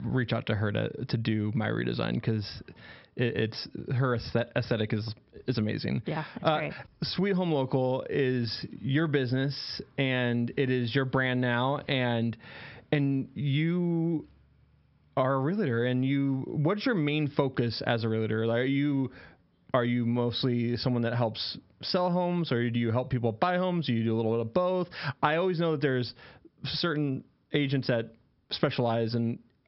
reach out to her to to do my redesign because it, it's her aste- aesthetic is is amazing yeah it's uh, great. sweet home local is your business and it is your brand now and and you are a realtor, and you. What's your main focus as a realtor? Like, you are you mostly someone that helps sell homes, or do you help people buy homes? Do you do a little bit of both. I always know that there's certain agents that specialize in